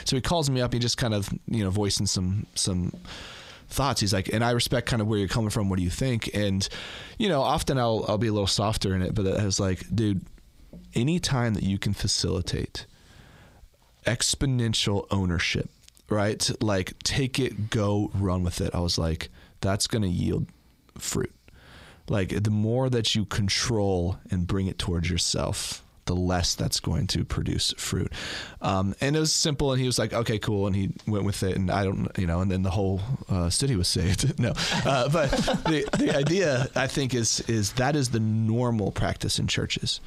so he calls me up. He just kind of you know voicing some some thoughts. He's like, and I respect kind of where you're coming from. What do you think? And you know, often I'll I'll be a little softer in it, but I was like, dude. Any time that you can facilitate exponential ownership, right? Like take it, go run with it. I was like, that's going to yield fruit. Like the more that you control and bring it towards yourself, the less that's going to produce fruit. Um, and it was simple. And he was like, okay, cool. And he went with it. And I don't, you know. And then the whole uh, city was saved. no, uh, but the the idea I think is is that is the normal practice in churches.